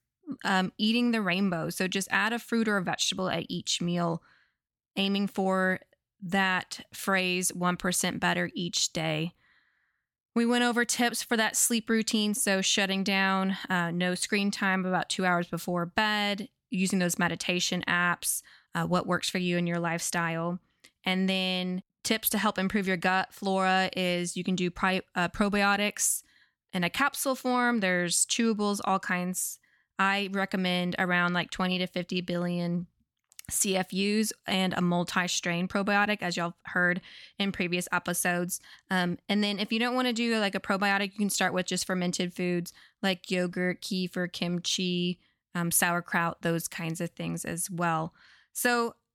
um, eating the rainbow so just add a fruit or a vegetable at each meal aiming for that phrase 1% better each day we went over tips for that sleep routine so shutting down uh, no screen time about two hours before bed using those meditation apps, uh, what works for you and your lifestyle. And then tips to help improve your gut flora is you can do pri- uh, probiotics in a capsule form. There's chewables, all kinds. I recommend around like 20 to 50 billion CFUs and a multi-strain probiotic, as you all heard in previous episodes. Um, and then if you don't want to do like a probiotic, you can start with just fermented foods like yogurt, kefir, kimchi, um, sauerkraut, those kinds of things as well. So